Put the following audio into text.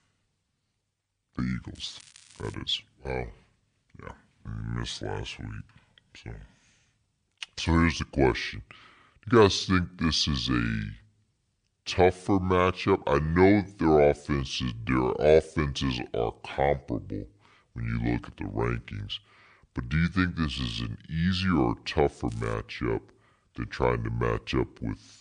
The Eagles, that is. Wow. Yeah. And he missed last week. So so here's the question. Do you guys think this is a tougher matchup? I know that their offenses their offenses are comparable when you look at the rankings, but do you think this is an easier or tougher matchup than trying to match up with